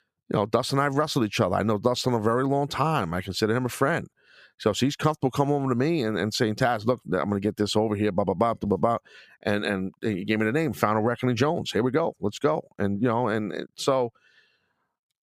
You know, Dustin and I have wrestled each other. I know Dustin a very long time. I consider him a friend. So, so he's comfortable coming over to me and, and saying, Taz, look, I'm going to get this over here, blah, blah, blah. blah, blah, blah. And, and he gave me the name, Final Reckoning Jones. Here we go. Let's go. And, you know, and, and so...